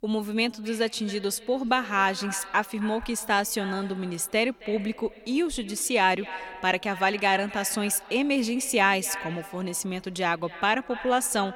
o movimento dos atingidos por barragens afirmou que está acionando o Ministério Público e o Judiciário para que avale garanta ações emergenciais, como o fornecimento de água para a população,